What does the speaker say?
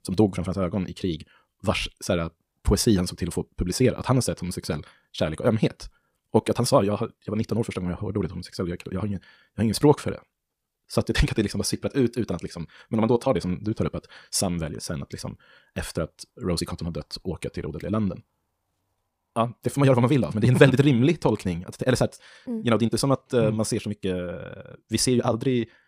som dog framför hans ögon i krig, vars såhär, poesi han såg till att få publicera, att han har sett homosexuell kärlek och ömhet. Och att han sa, jag, har, jag var 19 år första gången jag hörde ordet homosexuell, jag, jag, har, ingen, jag har ingen språk för det. Så att jag tänker att det liksom har sipprat ut utan att liksom... Men om man då tar det som du tar upp, att Sam väljer sen att liksom, efter att Rosie Cotton har dött, åka till det odödliga landen. Ja, Det får man göra vad man vill av, men det är en väldigt rimlig tolkning. Att det, eller så här, you know, det är inte som att uh, man ser så mycket... Uh, vi ser ju aldrig